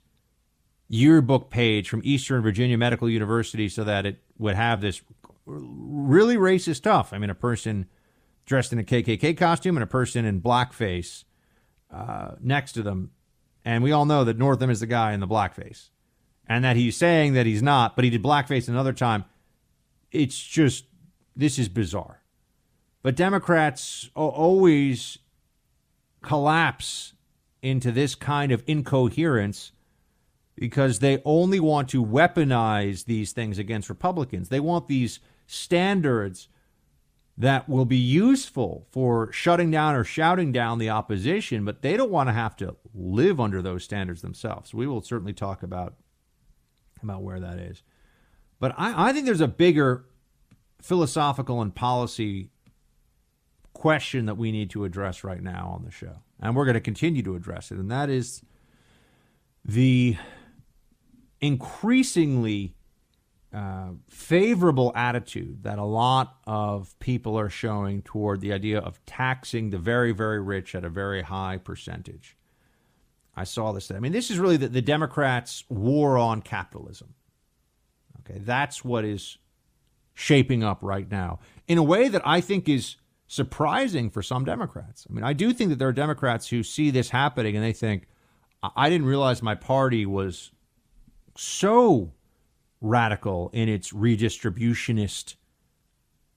yearbook page from Eastern Virginia Medical University so that it would have this really racist stuff I mean a person, Dressed in a KKK costume and a person in blackface uh, next to them. And we all know that Northam is the guy in the blackface and that he's saying that he's not, but he did blackface another time. It's just, this is bizarre. But Democrats always collapse into this kind of incoherence because they only want to weaponize these things against Republicans. They want these standards. That will be useful for shutting down or shouting down the opposition, but they don't want to have to live under those standards themselves. So we will certainly talk about about where that is, but I, I think there's a bigger philosophical and policy question that we need to address right now on the show, and we're going to continue to address it, and that is the increasingly. Uh, favorable attitude that a lot of people are showing toward the idea of taxing the very, very rich at a very high percentage. I saw this. Thing. I mean, this is really the, the Democrats' war on capitalism. Okay. That's what is shaping up right now in a way that I think is surprising for some Democrats. I mean, I do think that there are Democrats who see this happening and they think, I, I didn't realize my party was so. Radical in its redistributionist